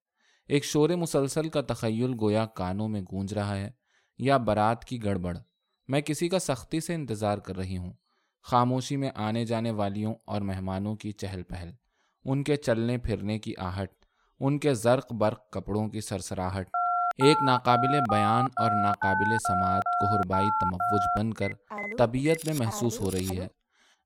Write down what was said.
شور مسلسل کا تخیل گویا کانوں میں گونج رہا ہے یا برات کی گڑبڑ میں کسی کا سختی سے انتظار کر رہی ہوں خاموشی میں آنے جانے والیوں اور مہمانوں کی چہل پہل ان کے چلنے پھرنے کی آہٹ ان کے زرق برق کپڑوں کی سرسراہٹ ایک ناقابل بیان اور ناقابل سماعت کو تموج بن کر طبیعت میں محسوس ہو رہی ہے